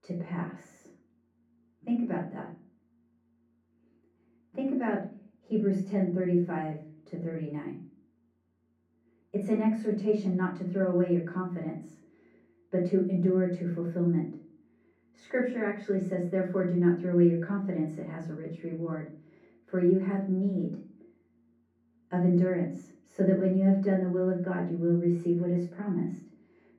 to pass. Think about that. Think about Hebrews ten thirty-five to thirty nine. It's an exhortation not to throw away your confidence, but to endure to fulfillment. Scripture actually says, Therefore do not throw away your confidence, it has a rich reward, for you have need of endurance, so that when you have done the will of God you will receive what is promised.